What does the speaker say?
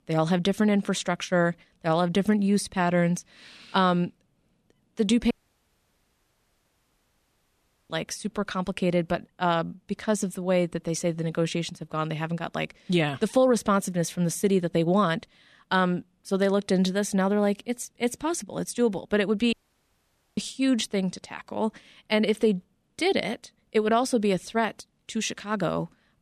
They all have different infrastructure. They all have different use patterns. Um, the dupage like super complicated but uh, because of the way that they say the negotiations have gone they haven't got like yeah. the full responsiveness from the city that they want um, so they looked into this and now they're like it's-, it's possible it's doable but it would be huge thing to tackle and if they did it it would also be a threat to chicago